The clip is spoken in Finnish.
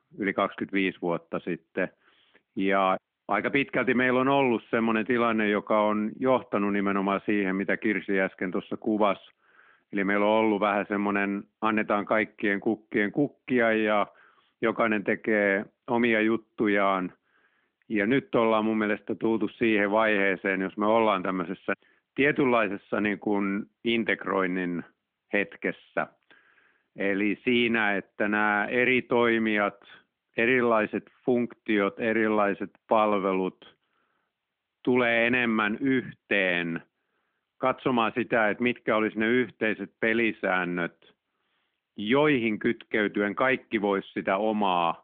yli 25 vuotta sitten. Ja aika pitkälti meillä on ollut semmoinen tilanne, joka on johtanut nimenomaan siihen, mitä Kirsi äsken tuossa kuvasi. Eli meillä on ollut vähän semmoinen, annetaan kaikkien kukkien kukkia ja jokainen tekee omia juttujaan. Ja nyt ollaan mun mielestä tultu siihen vaiheeseen, jos me ollaan tämmöisessä tietynlaisessa niin kuin integroinnin Hetkessä. Eli siinä, että nämä eri toimijat, erilaiset funktiot, erilaiset palvelut tulee enemmän yhteen katsomaan sitä, että mitkä olisi ne yhteiset pelisäännöt, joihin kytkeytyen kaikki voisi sitä omaa